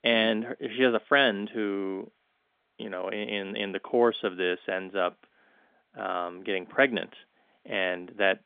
And her, she has a friend who, you know, in in the course of this ends up um, getting pregnant, and that